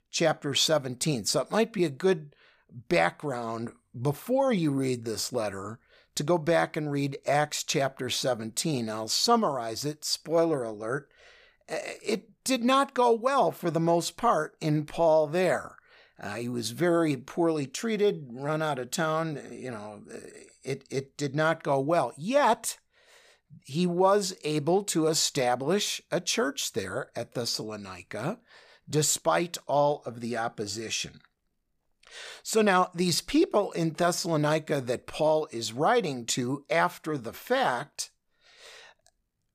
chapter 17. So it might be a good background before you read this letter. To go back and read Acts chapter 17. I'll summarize it. Spoiler alert. It did not go well for the most part in Paul there. Uh, he was very poorly treated, run out of town. You know, it, it did not go well. Yet, he was able to establish a church there at Thessalonica despite all of the opposition. So now, these people in Thessalonica that Paul is writing to after the fact